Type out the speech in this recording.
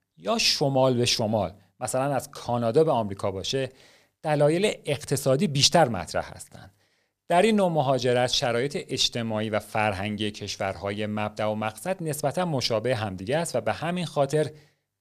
یا شمال به شمال مثلا از کانادا به آمریکا باشه دلایل اقتصادی بیشتر مطرح هستند در این نوع مهاجرت شرایط اجتماعی و فرهنگی کشورهای مبدا و مقصد نسبتا مشابه همدیگه است و به همین خاطر